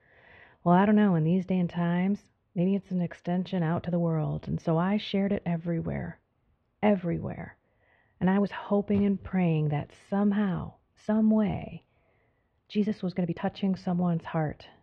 well i don't know in these day and times maybe it's an extension out to the world and so i shared it everywhere everywhere and i was hoping and praying that somehow some way jesus was going to be touching someone's heart